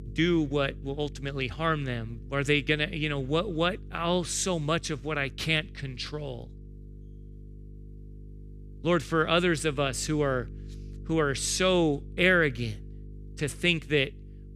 do what will ultimately harm them? Are they gonna, you know, what what oh so much of what I can't control. Lord, for others of us who are who are so arrogant to think that